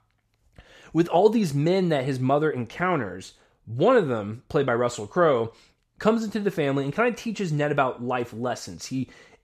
With all these men that his mother encounters, one of them, played by Russell Crowe, comes into the family and kind of teaches Ned about life lessons. He uh,